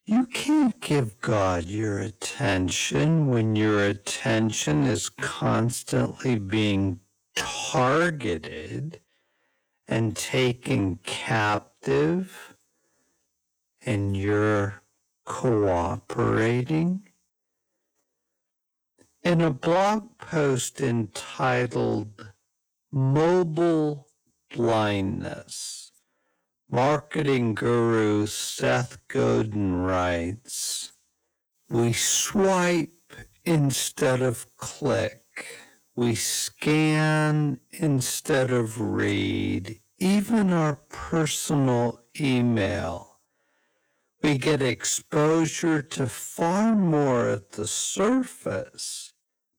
You can't give God your attention when your attention is constantly being targeted and taken captive and you're cooperating. In a blog post entitled Mobile Blindness, marketing guru Seth Godin writes We swipe instead of click, we scan instead of read, even our personal email. We get exposure to far more at the surface,